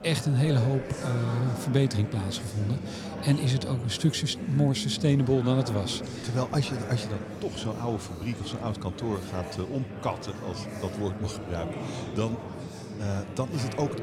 echt een hele hoop uh, verbetering plaatsgevonden. En is het ook een stuk more sustainable dan het was. Terwijl als je, als je dan toch zo'n oude fabriek of zo'n oud kantoor gaat uh, omkatten, als ik dat woord mag gebruiken, dan, uh, dan is het ook